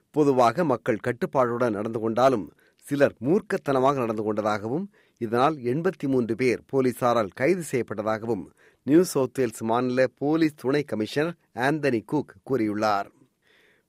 பொதுவாக மக்கள் கட்டுப்பாடுடன் நடந்து கொண்டாலும் சிலர் மூர்க்கத்தனமாக நடந்து கொண்டதாகவும் இதனால் எண்பத்தி மூன்று பேர் போலீசாரால் கைது செய்யப்பட்டதாகவும் நியூ சவுத்வேல்ஸ் மாநில போலீஸ் துணை கமிஷனர் ஆந்தனி குக் கூறியுள்ளார்